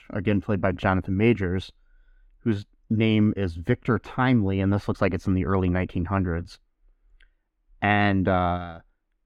again, played by Jonathan Majors, whose name is Victor Timely, and this looks like it's in the early 1900s. And uh,